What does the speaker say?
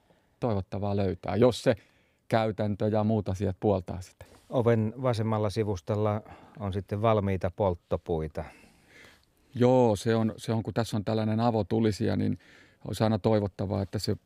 toivottavaa löytää, jos se käytäntö ja muut asiat puoltaa sitten. Oven vasemmalla sivustella on sitten valmiita polttopuita. Joo, se on, se on, kun tässä on tällainen avo tulisia, niin on aina toivottavaa, että se